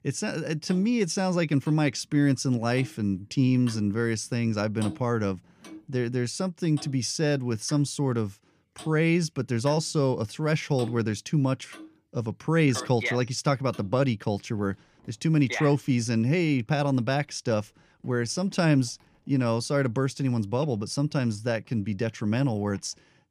it's uh, to me it sounds like, and from my experience in life and teams and various things I've been a part of. There, there's something to be said with some sort of praise but there's also a threshold where there's too much of a praise sure, culture yeah. like you talk about the buddy culture where there's too many yeah. trophies and hey pat on the back stuff where sometimes you know sorry to burst anyone's bubble but sometimes that can be detrimental where it's